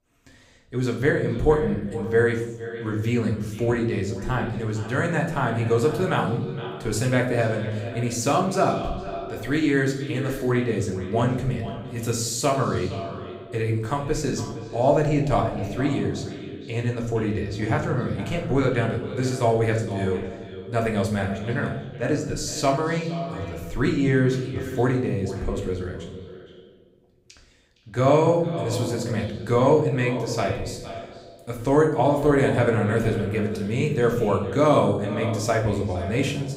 It was a very important and very f- revealing 40 days of time. And it was during that time he goes up to the mountain to ascend back to heaven and he sums up the three years and the 40 days in one command. It's a summary. It encompasses all that he had taught in the three years and in the 40 days. You have to remember, that. you can't boil it down to this is all we have to do nothing else matters. No, no, no. That is the summary of the 3 years and the 40 days post-resurrection. Go, and this was his command. Go and make disciples. Authority, all authority on heaven and on earth has been given to me; therefore, go and make disciples of all nations,